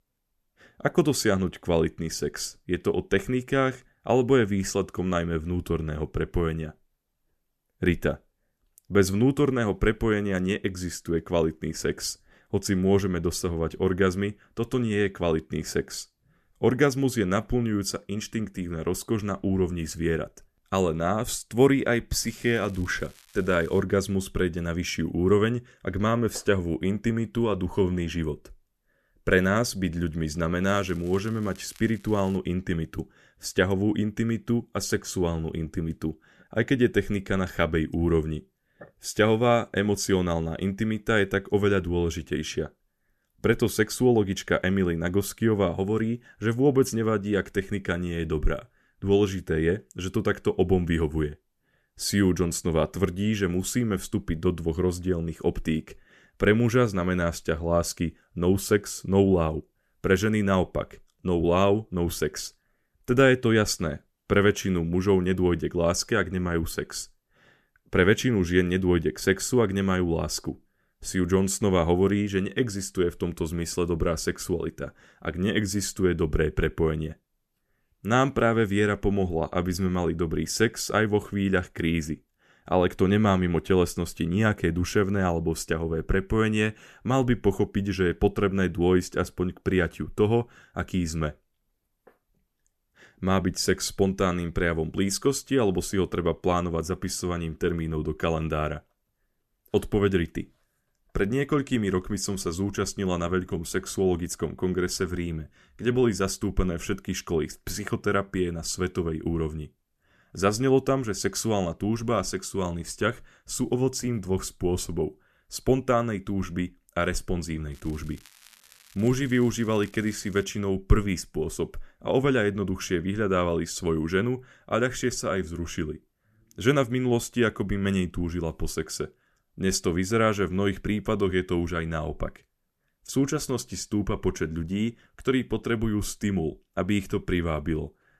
Ako dosiahnuť kvalitný sex? Je to o technikách, alebo je výsledkom najmä vnútorného prepojenia? Rita Bez vnútorného prepojenia neexistuje kvalitný sex. Hoci môžeme dosahovať orgazmy, toto nie je kvalitný sex. Orgazmus je naplňujúca inštinktívna rozkož na úrovni zvierat ale nás tvorí aj psyché a duša, teda aj orgazmus prejde na vyššiu úroveň, ak máme vzťahovú intimitu a duchovný život. Pre nás byť ľuďmi znamená, že môžeme mať spirituálnu intimitu, vzťahovú intimitu a sexuálnu intimitu, aj keď je technika na chabej úrovni. Vzťahová emocionálna intimita je tak oveľa dôležitejšia. Preto sexuologička Emily Nagoskiová hovorí, že vôbec nevadí, ak technika nie je dobrá. Dôležité je, že to takto obom vyhovuje. Siu Johnsonová tvrdí, že musíme vstúpiť do dvoch rozdielných optík. Pre muža znamená vzťah lásky no sex, no love. Pre ženy naopak no love, no sex. Teda je to jasné. Pre väčšinu mužov nedôjde k láske, ak nemajú sex. Pre väčšinu žien nedôjde k sexu, ak nemajú lásku. Sue Johnsonová hovorí, že neexistuje v tomto zmysle dobrá sexualita, ak neexistuje dobré prepojenie. Nám práve viera pomohla, aby sme mali dobrý sex aj vo chvíľach krízy. Ale kto nemá mimo telesnosti nejaké duševné alebo vzťahové prepojenie, mal by pochopiť, že je potrebné dôjsť aspoň k prijaťu toho, akí sme. Má byť sex spontánnym prejavom blízkosti, alebo si ho treba plánovať zapisovaním termínov do kalendára? Odpovedí ty. Pred niekoľkými rokmi som sa zúčastnila na veľkom sexuologickom kongrese v Ríme, kde boli zastúpené všetky školy z psychoterapie na svetovej úrovni. Zaznelo tam, že sexuálna túžba a sexuálny vzťah sú ovocím dvoch spôsobov – spontánnej túžby a responzívnej túžby. Muži využívali kedysi väčšinou prvý spôsob a oveľa jednoduchšie vyhľadávali svoju ženu a ľahšie sa aj vzrušili. Žena v minulosti akoby menej túžila po sexe – dnes to vyzerá, že v mnohých prípadoch je to už aj naopak. V súčasnosti stúpa počet ľudí, ktorí potrebujú stimul, aby ich to privábilo,